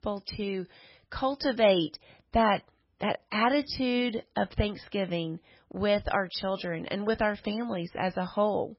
to cultivate that that attitude of thanksgiving with our children and with our families as a whole